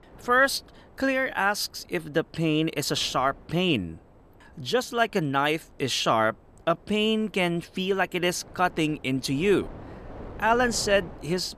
First, Claire asks if the pain is a sharp pain. Just like a knife is sharp, a pain can feel like it is cutting into you. Alan said his